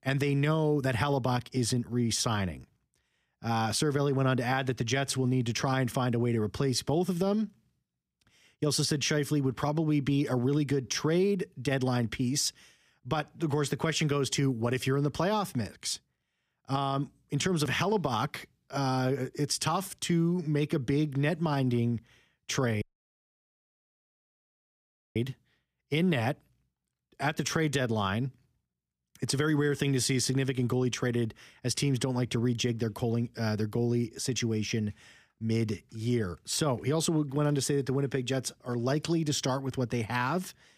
and they know that Hallebuck isn't re signing. Servelli uh, went on to add that the Jets will need to try and find a way to replace both of them. He also said Scheifele would probably be a really good trade deadline piece. But, of course, the question goes to what if you're in the playoff mix? Um, in terms of Hellebach, uh, it's tough to make a big net minding trade in net at the trade deadline. It's a very rare thing to see a significant goalie traded as teams don't like to rejig their calling, uh, their goalie situation mid year. So he also went on to say that the Winnipeg jets are likely to start with what they have.